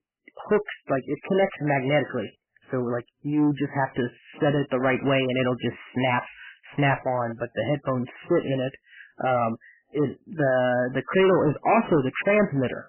hooks like it connects magnetically so like you just have to set it the right way and it'll just snap snap on but the headphones sit in it um it the the cradle is also the transmitter